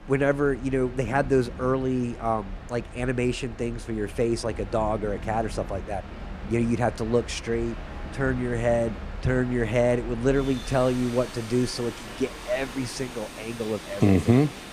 Whenever you know they had those early um like animation things for your face, like a dog or a cat or stuff like that, you know you'd have to look straight, turn your head, turn your head, it would literally tell you what to do so it could get every single angle of everything mm-hmm.